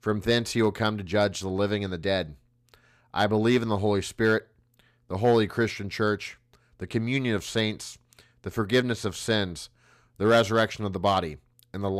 from thence he will come to judge the living and the dead i believe in the holy spirit the holy christian church the communion of saints the forgiveness of sins the resurrection of the body and the